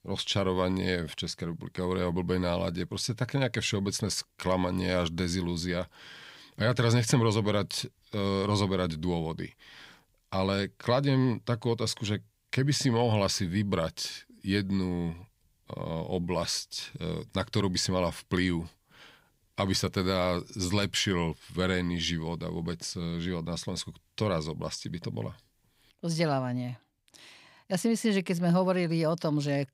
rozčarovanie v Českej republike o blbej nálade. Proste také nejaké všeobecné sklamanie až dezilúzia. A ja teraz nechcem rozoberať, e, rozoberať dôvody. Ale kladiem takú otázku, že keby si mohla si vybrať jednu e, oblasť, e, na ktorú by si mala vplyv aby sa teda zlepšil verejný život a vôbec život na Slovensku, ktorá z oblasti by to bola? Vzdelávanie. Ja si myslím, že keď sme hovorili o tom, že